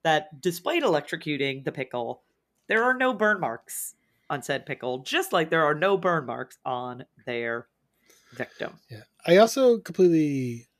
that, despite electrocuting the pickle, there are no burn marks on said pickle, just like there are no burn marks on their victim. Yeah, I also completely